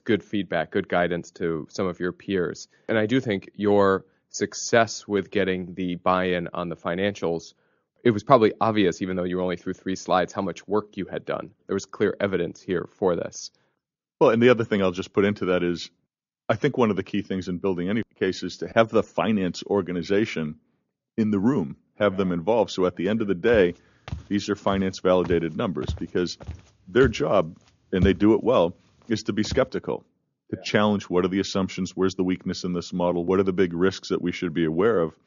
good feedback, good guidance to some of your peers. And I do think your success with getting the buy-in on the financials, it was probably obvious, even though you were only through three slides, how much work you had done. There was clear evidence here for this. Well, and the other thing I'll just put into that is I think one of the key things in building any case is to have the finance organization in the room have yeah. them involved. So at the end of the day, these are finance validated numbers because their job, and they do it well, is to be skeptical, to yeah. challenge what are the assumptions, where's the weakness in this model, what are the big risks that we should be aware of.